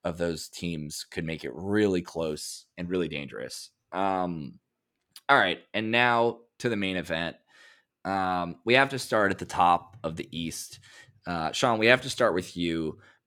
of those teams could make it really close and really dangerous. Um, All right, and now to the main event. Um, we have to start at the top of the East. Uh, Sean, we have to start with you